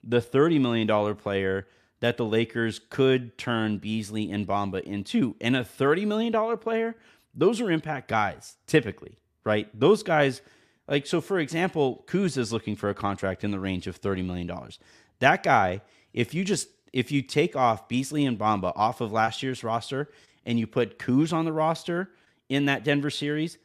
the 30 million dollar player that the Lakers could turn Beasley and Bamba into And a 30 million dollar player those are impact guys typically right those guys like so for example Kuz is looking for a contract in the range of 30 million dollars that guy if you just if you take off Beasley and Bamba off of last year's roster and you put coups on the roster in that Denver series,